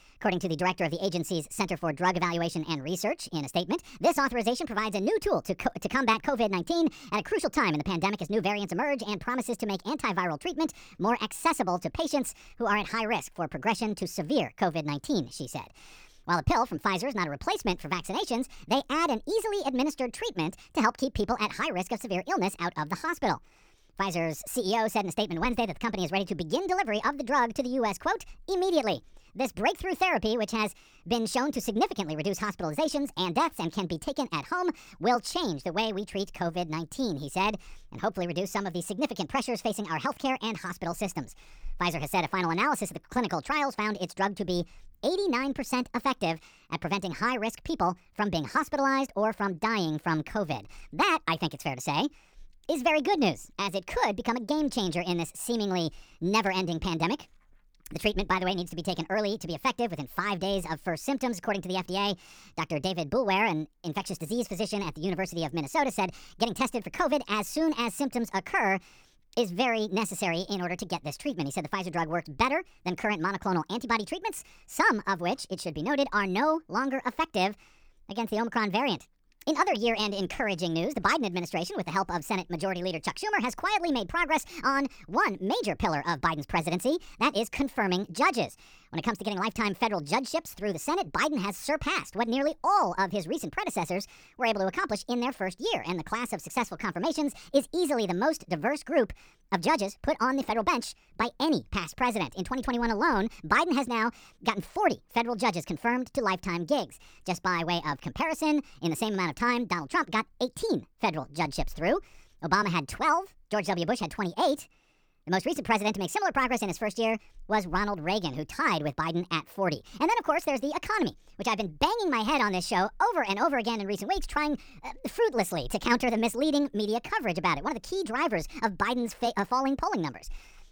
According to the director of the agency's Center for Drug Evaluation and Research in a statement, this authorization provides a new tool to co- to combat COVID-19 at a crucial time in the pandemic as new variants emerge and promises to make antiviral treatment more accessible to patients who are at high risk for progression to severe COVID-19, she said. While the pill from Pfizer is not a replacement for vaccinations, they add an easily administered treatment to help keep people at high risk of severe illness out of the hospital. Pfizer's CEO said in a statement Wednesday that the company is ready to begin delivery of the drug to the US quote immediately. This breakthrough therapy which has been shown to significantly reduce hospitalizations and deaths and can be taken at home, will change the way we treat COVID 19, he said, and hopefully reduce some of the significant pressures facing our healthcare and hospital systems. Pfizer has said a final analysis of the clinical trials found its drug to be 89% effective at preventing high risk people. From being hospitalized or from dying from COVID, that I think it's fair to say, is very good news, as it could become a game changer in this seemingly never-ending pandemic. The treatment, by the way, needs to be taken early to be effective, within five days of first symptoms, according to the FDA. Dr. David Bulwer and Infectious disease physician at the University of Minnesota said getting tested for COVID as soon as symptoms occur is very necessary in order to get this treatment. He said the Pfizer drug worked better than current monoclonal antibody treatments, some of which, it should be noted, are no longer effective against the Omicron variant in other year-end encouraging news the biden administration with the help of senate majority leader chuck schumer has quietly made progress on one major pillar of biden's presidency that is confirming judges when it comes to getting lifetime federal judgeships through the senate biden has surpassed what nearly all of his recent predecessors were able to accomplish in their first year. And the class of successful confirmations is easily the most diverse group of judges put on the federal bench by any past president. In 2021 alone, Biden has now gotten 40 federal judges confirmed to lifetime gigs. Just by way of comparison, in the same amount of time, Donald Trump got 18 federal judgeships through. Obama had 12 George W. Bush had 28. The most recent president to make similar progress in his first year was Ronald Reagan, who tied with Biden at 40. And then, of course, there's the economy, which I've been banging my head on this show over and over again in recent weeks, trying uh, fruitlessly to counter the misleading media coverage about it. One of the key drivers of Biden's fa- uh, falling polling numbers.